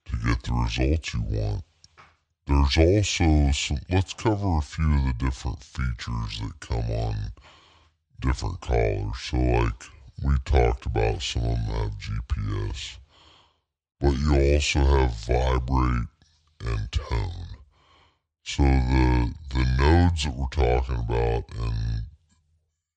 to get the results you want. There's also some let's cover a few of the different features that come on different collars. So like we talked about some of them have GPS, but you also have vibrate and tone. So the the nodes that we're talking about and